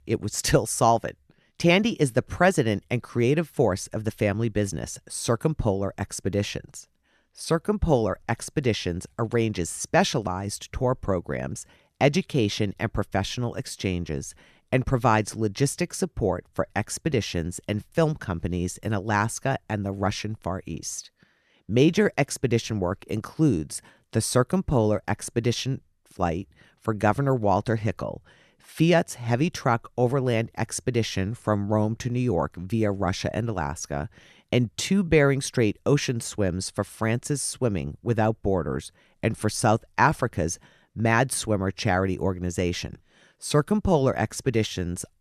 it was still solvent. Tandy is the president and creative force of the family business, Circumpolar Expeditions. Circumpolar Expeditions arranges specialized tour programs, education, and professional exchanges, and provides logistic support for expeditions and film companies in Alaska and the Russian Far East. Major expedition work includes the Circumpolar Expedition. Flight for Governor Walter Hickel, Fiat's heavy truck overland expedition from Rome to New York via Russia and Alaska, and two Bering Strait ocean swims for France's Swimming Without Borders and for South Africa's Mad Swimmer charity organization. Circumpolar Expeditions